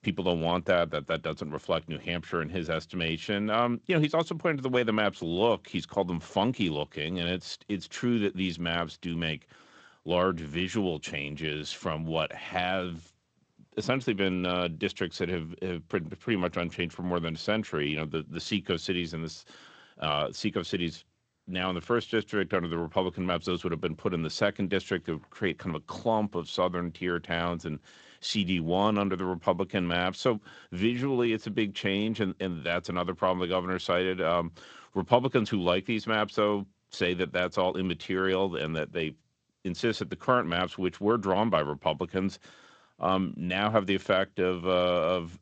people don't want that, that that doesn't reflect New Hampshire in his estimation. Um, you know, he's also pointed to the way the maps look. He's called them funky looking. And it's, it's true that these maps do make large visual changes from what have – essentially been uh, districts that have, have pretty much unchanged for more than a century. You know, the the Seacoast cities and this, uh, Seacoast cities now in the first district under the Republican maps, those would have been put in the second district to create kind of a clump of southern tier towns and CD1 under the Republican maps. So visually, it's a big change. And, and that's another problem the governor cited. Um, Republicans who like these maps, though, say that that's all immaterial and that they insist that the current maps, which were drawn by Republicans... Um, now have the effect of, uh, of